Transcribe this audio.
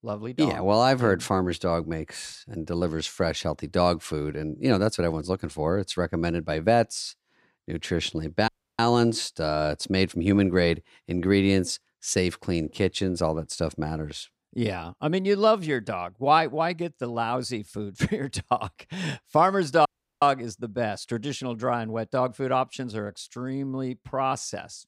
lovely dog. Yeah, well, I've heard farmer's dog makes and delivers fresh, healthy dog food. And, you know, that's what everyone's looking for. It's recommended by vets, nutritionally balanced, uh, it's made from human grade ingredients. Safe, clean kitchens, all that stuff matters. Yeah. I mean, you love your dog. Why Why get the lousy food for your dog? Farmer's dog is the best. Traditional dry and wet dog food options are extremely processed.